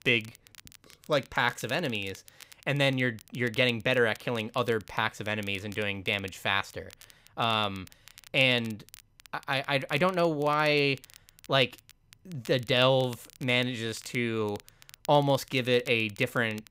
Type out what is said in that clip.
big, like packs of enemies. and then you're you're getting better at killing other packs of enemies and doing damage faster um and I, I i don't know why like the delve manages to almost give it a different